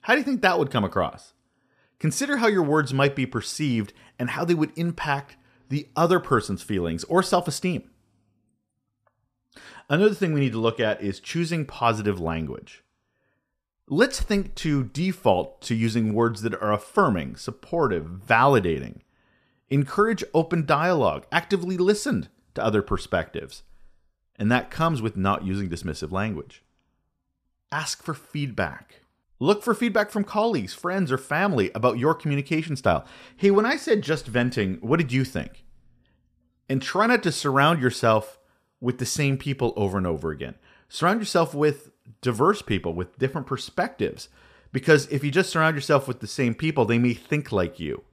how do you think that would come across consider how your words might be perceived and how they would impact the other person's feelings or self-esteem another thing we need to look at is choosing positive language let's think to default to using words that are affirming supportive validating encourage open dialogue actively listened to other perspectives and that comes with not using dismissive language ask for feedback Look for feedback from colleagues, friends, or family about your communication style. Hey, when I said just venting, what did you think? And try not to surround yourself with the same people over and over again. Surround yourself with diverse people with different perspectives, because if you just surround yourself with the same people, they may think like you,